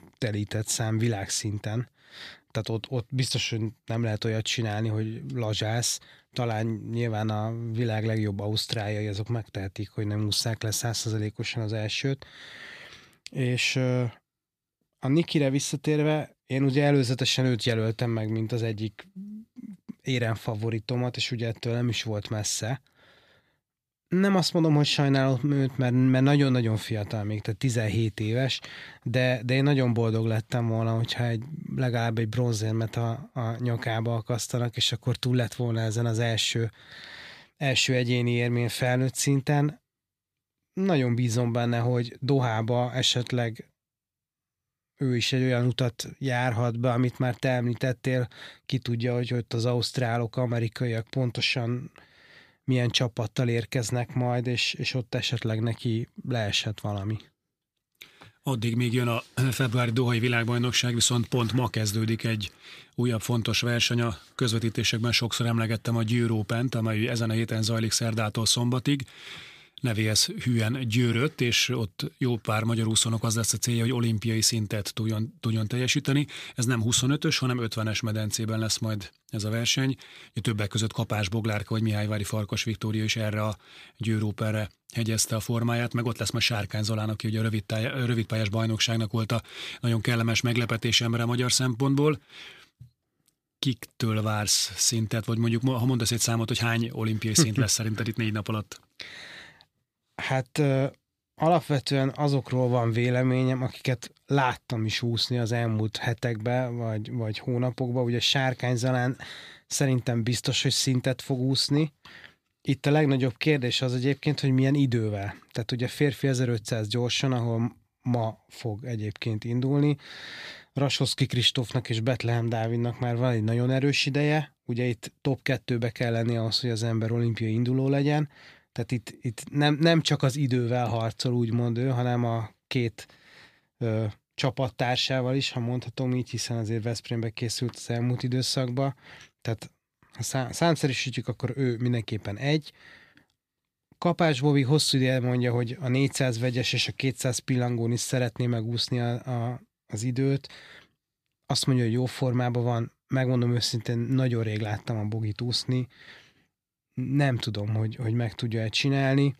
telített szám világszinten. Tehát ott, ott, biztos, hogy nem lehet olyat csinálni, hogy lazsász, talán nyilván a világ legjobb ausztráliai azok megtehetik, hogy nem muszák le százszerzelékosan az elsőt. És a Nikire visszatérve, én ugye előzetesen őt jelöltem meg, mint az egyik érem favoritomat, és ugye ettől nem is volt messze nem azt mondom, hogy sajnálom őt, mert, mert nagyon-nagyon fiatal még, tehát 17 éves, de, de én nagyon boldog lettem volna, hogyha egy, legalább egy bronzérmet a, a nyakába akasztanak, és akkor túl lett volna ezen az első, első egyéni érmény felnőtt szinten. Nagyon bízom benne, hogy Dohába esetleg ő is egy olyan utat járhat be, amit már te említettél, ki tudja, hogy ott az ausztrálok, amerikaiak pontosan milyen csapattal érkeznek majd, és, és, ott esetleg neki leesett valami. Addig még jön a februári Dohai Világbajnokság, viszont pont ma kezdődik egy újabb fontos verseny. A közvetítésekben sokszor emlegettem a Gyűrópent, amely ezen a héten zajlik szerdától szombatig nevéhez hülyen győrött, és ott jó pár magyar úszónok az lesz a célja, hogy olimpiai szintet tudjon, tudjon, teljesíteni. Ez nem 25-ös, hanem 50-es medencében lesz majd ez a verseny. többek között Kapás Boglárka vagy Mihályvári Farkas Viktória is erre a győróperre hegyezte a formáját, meg ott lesz majd Sárkány Zolán, aki ugye a rövid rövidpályás bajnokságnak volt a nagyon kellemes meglepetésemre magyar szempontból. Kiktől vársz szintet, vagy mondjuk, ha mondasz egy számot, hogy hány olimpiai szint lesz szerinted itt négy nap alatt? Hát uh, alapvetően azokról van véleményem, akiket láttam is úszni az elmúlt hetekben, vagy, vagy hónapokban. Ugye a sárkányzán szerintem biztos, hogy szintet fog úszni. Itt a legnagyobb kérdés az egyébként, hogy milyen idővel. Tehát ugye férfi 1500 gyorsan, ahol ma fog egyébként indulni. Rasoszki Kristófnak és Betlehem Dávinnak már van egy nagyon erős ideje. Ugye itt top kettőbe kell lenni ahhoz, hogy az ember olimpiai induló legyen. Tehát itt, itt nem, nem csak az idővel harcol, úgymond ő, hanem a két csapattársával is, ha mondhatom így, hiszen azért Veszprémbe készült az elmúlt időszakba, Tehát ha számszerűsítjük, akkor ő mindenképpen egy. Kapás Bovi hosszú ide, mondja, hogy a 400 vegyes és a 200 pillangón is szeretné megúszni a, a, az időt. Azt mondja, hogy jó formában van. Megmondom őszintén, nagyon rég láttam a bogit úszni nem tudom, hogy, hogy meg tudja-e csinálni.